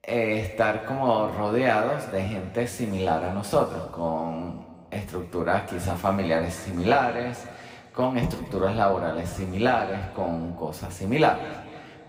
eh, estar como rodeados de gente similar a nosotros, con estructuras quizás familiares similares, con estructuras laborales similares, con cosas similares.